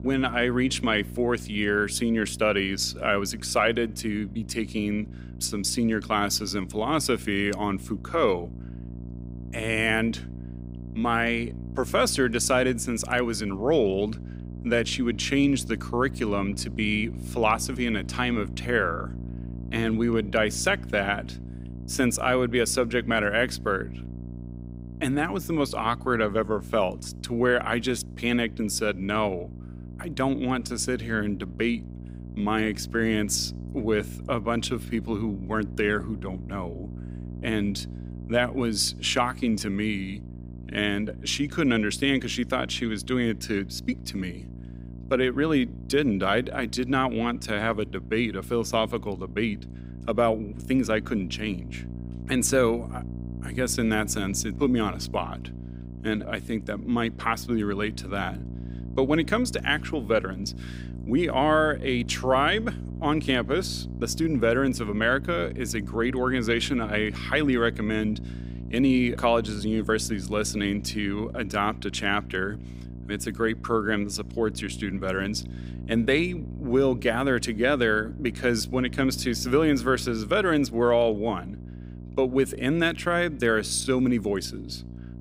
When I reached my fourth year senior studies, I was excited to be taking some senior classes in philosophy on Foucault and my professor decided since I was enrolled that she would change the curriculum to be Philosophy in a Time of Terror and we would dissect that since I would be a subject matter expert. And that was the most awkward I've ever felt to where I just panicked and said no. I don't want to sit here and debate my experience with a bunch of people who weren't there who don't know and that was shocking to me and she couldn't understand cuz she thought she was doing it to speak to me but it really didn't I I did not want to have a debate a philosophical debate about things I couldn't change and so I, I guess in that sense it put me on a spot and I think that might possibly relate to that but when it comes to actual veterans we are a tribe on campus the student veterans of america is a great organization i highly recommend any colleges and universities listening to adopt a chapter it's a great program that supports your student veterans and they will gather together because when it comes to civilians versus veterans we're all one but within that tribe there are so many voices